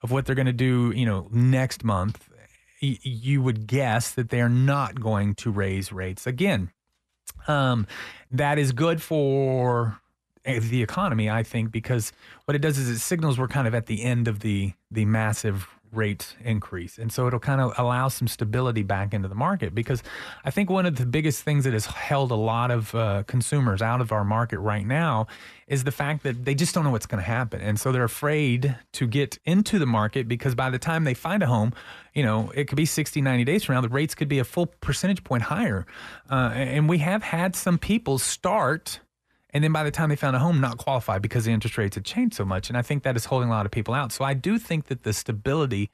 of what they're going to do you know, next month, you would guess that they are not going to raise rates again um that is good for the economy i think because what it does is it signals we're kind of at the end of the the massive Rate increase. And so it'll kind of allow some stability back into the market because I think one of the biggest things that has held a lot of uh, consumers out of our market right now is the fact that they just don't know what's going to happen. And so they're afraid to get into the market because by the time they find a home, you know, it could be 60, 90 days from now, the rates could be a full percentage point higher. Uh, and we have had some people start. And then by the time they found a home, not qualified because the interest rates had changed so much. And I think that is holding a lot of people out. So I do think that the stability